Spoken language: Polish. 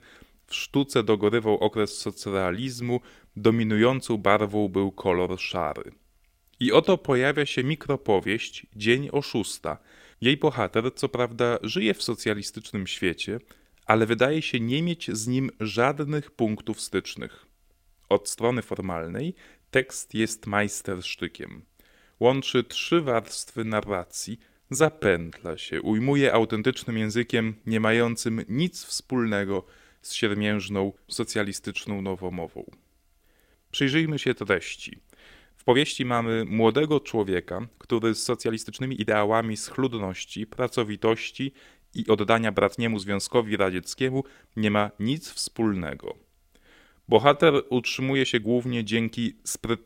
w sztuce dogorywał okres socjalizmu, dominującą barwą był kolor szary. I oto pojawia się mikropowieść dzień oszusta. Jej bohater co prawda żyje w socjalistycznym świecie, ale wydaje się nie mieć z nim żadnych punktów stycznych. Od strony formalnej tekst jest majstersztykiem. Łączy trzy warstwy narracji, zapętla się, ujmuje autentycznym językiem, nie mającym nic wspólnego z siermiężną, socjalistyczną nowomową. Przyjrzyjmy się treści. W powieści mamy młodego człowieka, który z socjalistycznymi ideałami schludności, pracowitości i oddania bratniemu Związkowi Radzieckiemu nie ma nic wspólnego. Bohater utrzymuje się głównie dzięki